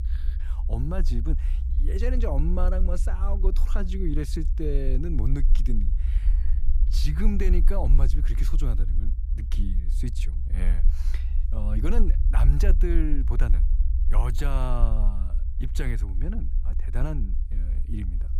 엄마 집은 예전에 이제 엄마랑 싸우고 토라지고 이랬을 때는 못 느끼더니 지금 되니까 엄마 집이 그렇게 소중하다는 걸 느낄 수 있죠. 예. 어, 이거는 남자들 보다는 여자 입장에서 보면은 아, 대단한 예, 일입니다.